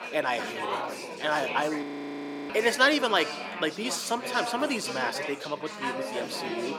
And I hate it. And I, I and it's not even like, like these, sometimes some of these masks that they come up with the, with the MCU